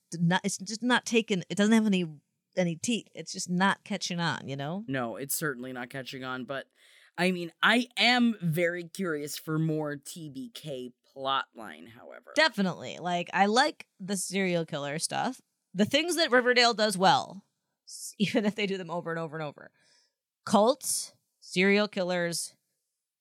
not it's just not taken. It doesn't have any any teeth. It's just not catching on, you know? No, it's certainly not catching on, but I mean, I am very curious for more TBK plotline, however. Definitely. Like I like the serial killer stuff. The things that Riverdale does well, even if they do them over and over and over. Cults, serial killers,